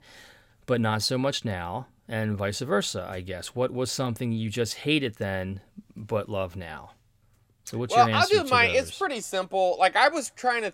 but not so much now and vice versa i guess what was something you just hated then but love now so what's well, your answer well i'll do mine it's pretty simple like i was trying to